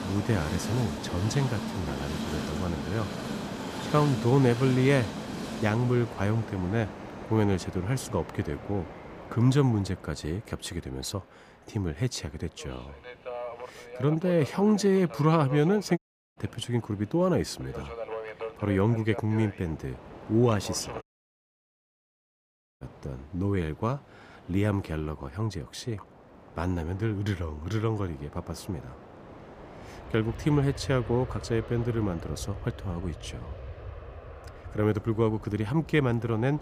무대 아래서는 전쟁 같은 나날을 보냈다고 하는데요. 형돈 에블리의 약물 과용 때문에 공연을 제대로 할 수가 없게 되고 금전 문제까지 겹치게 되면서 팀을 해체하게 됐죠. 그런데 형제의 불화하면은 생각나는 대표적인 그룹이 또 하나 있습니다. 바로 영국의 국민 밴드 오아시스인데요. 멤버였던 노엘과 리암 갤러거 형제 역시 만나면 늘 으르렁 으르렁거리게 바빴습니다. 결국 팀을 해체하고 각자의 밴드를 만들어서 활동하고 있죠. 그럼에도 불구하고 그들이 함께 만들어낸